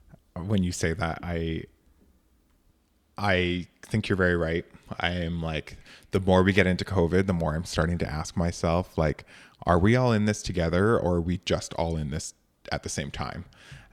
when you say that I I think you're very right. I am like the more we get into COVID, the more I'm starting to ask myself, like are we all in this together, or are we just all in this at the same time?